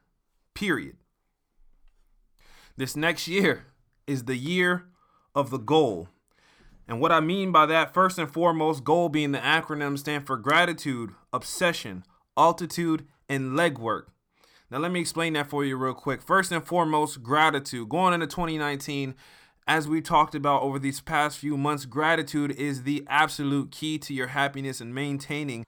Period. This next year is the year of the goal. And what i mean by that first and foremost goal being the acronym stand for gratitude, obsession, altitude and legwork. Now, let me explain that for you real quick. First and foremost, gratitude. Going into 2019, as we talked about over these past few months, gratitude is the absolute key to your happiness and maintaining